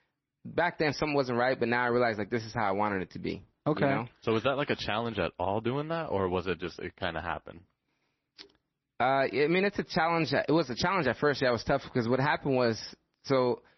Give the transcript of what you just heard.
back then something wasn't right. But now I realized like this is how I wanted it to be. Okay. You know? So was that like a challenge at all doing that? Or was it just, it kind of happened? Uh, i mean it's a challenge it was a challenge at first yeah it was tough because what happened was so